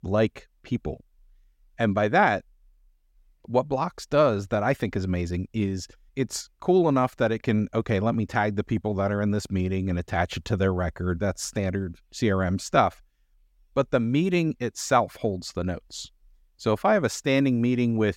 like people. And by that, what Blocks does that I think is amazing is it's cool enough that it can, okay, let me tag the people that are in this meeting and attach it to their record. That's standard CRM stuff. But the meeting itself holds the notes. So, if I have a standing meeting